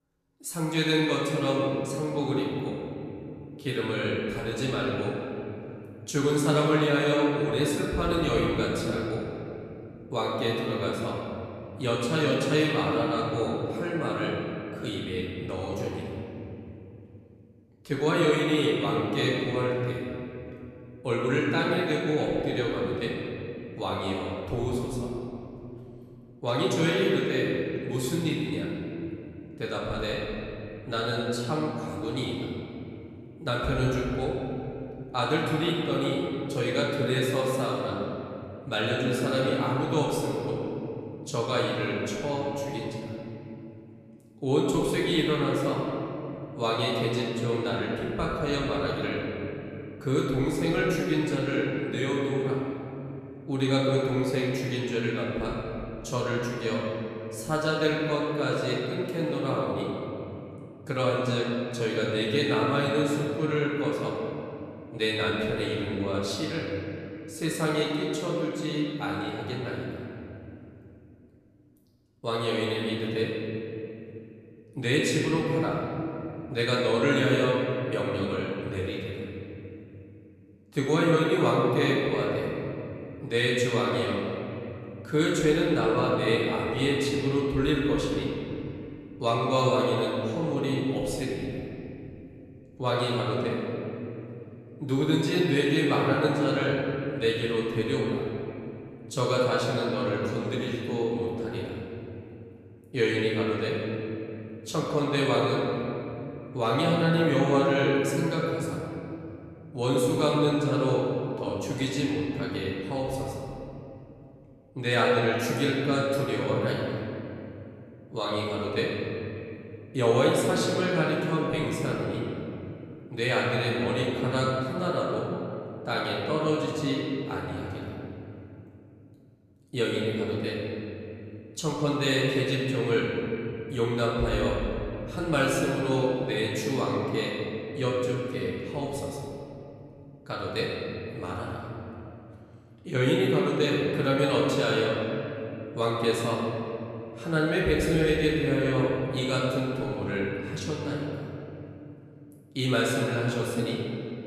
상제된 것처럼 상복을 입고 기름을 바르지 말고 죽은 사람을 위하여 오래 슬퍼하는 여인같이 하고 왕께 들어가서 여차 여차히 말하라고 할 말을 그 입에 넣어 주니라 대고와 여인이 왕께 구할 때 얼굴을 땅에 대고 엎드려 가로되. 왕이여, 도우소서. 왕이 저에 이르되, 무슨 일이냐? 대답하되, 나는 참 과분이이다. 남편은 죽고, 아들 둘이 있더니 저희가 들에서 싸우나 말려줄 사람이 아무도 없으므로 저가 이를 쳐 죽인지라. 온 족색이 일어나서 왕의 계집종 나를 핍박하여 말하기를 그 동생을 죽인 자를 내어 놓으라. 우리가 그 동생 죽인 죄를 갚아 저를 죽여 사자될 것까지 끊겠노라 하오니 그러한즉 저희가 내게 남아있는 숯불을 꺼서 내 남편의 이름과 시를 세상에 끼쳐두지 아니하겠나이다. 왕이 여인에게 이르되 내 집으로 가라. 내가 너를 위하여 명령을 내리리라. 드고와 여인이 왕께 고하되 내 주왕이여 그 죄는 나와 내 아비의 집으로 돌릴 것이니 왕과 왕이는 허물이 없으리이다. 왕이 가로되 누구든지 내게 말하는 자를 내게로 데려오라. 저가 다시는 너를 건드리지도 못하리라. 여인이 가로되 청컨대 왕은 왕이 하나님 여와를 생각하사 원수 갚는 자로 더 죽이지 못하게 하옵소서. 내 아들을 죽일까 두려워하나이다. 왕이 가로되 여호와의 사심을 가리켜 맹세하노니 내 아들의 머리카락 하나라도 땅에 떨어지지 아니하리라. 여인이 가로되 청컨대 계집종을 용납하여 한 말씀으로 내주 왕께 여쭙게 하옵소서. 가로되. 말하라. 여인이 가로되 그러면 어찌하여 왕께서 하나님의 백성에게 대하여 이 같은 도모를 하셨나이까. 이 말씀을 하셨으니